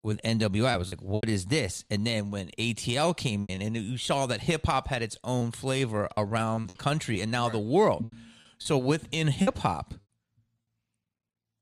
with NWI, I was like, what is this? And then when ATL came in and you saw that hip hop had its own flavor around the country and now right. the world. So within hip hop,